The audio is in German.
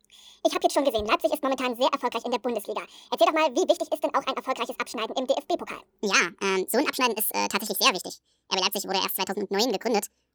Ich hab jetzt schon gesehen, Leipzig ist momentan sehr erfolgreich in der Bundesliga. Erzähl doch mal, wie wichtig ist denn auch ein erfolgreiches Abschneiden im DFB-Pokal? Ja, ähm, so ein Abschneiden ist äh, tatsächlich sehr wichtig. RB Leipzig wurde erst 2009 gegründet